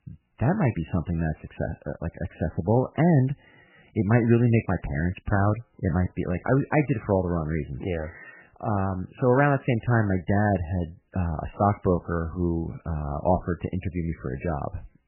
that might be something that's acce- uh, like accessible, and it might really make my parents proud. It might be like I, w- I did it for all the wrong reasons. Yeah. Um, so around that same time, my dad had uh, a stockbroker who uh, offered to interview me for a job,